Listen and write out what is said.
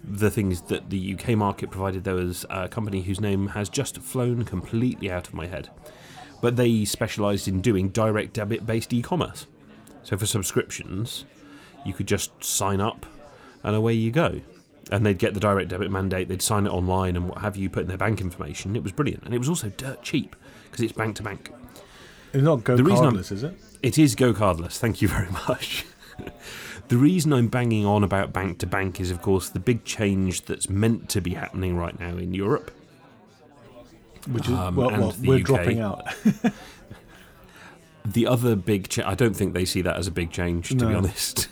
the things that the UK market provided. There was a company whose name has just flown completely out of my head, but they specialized in doing direct debit based e commerce. So for subscriptions. You could just sign up, and away you go, and they'd get the direct debit mandate. They'd sign it online and what have you. Put in their bank information. It was brilliant, and it was also dirt cheap because it's bank to bank. It's not go the cardless, is it? It is go cardless. Thank you very much. the reason I'm banging on about bank to bank is, of course, the big change that's meant to be happening right now in Europe. Which is, um, well, and well, the we're UK. dropping out. the other big change—I don't think they see that as a big change, to no. be honest.